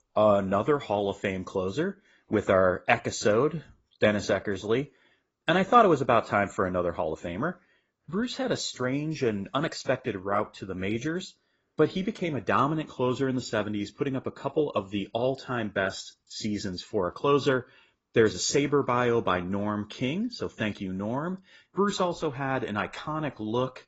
another Hall of Fame closer with our episode, Dennis Eckersley. And I thought it was about time for another Hall of Famer. Bruce had a strange and unexpected route to the majors, but he became a dominant closer in the 70s, putting up a couple of the all time best seasons for a closer. There's a saber bio by Norm King, so thank you, Norm. Bruce also had an iconic look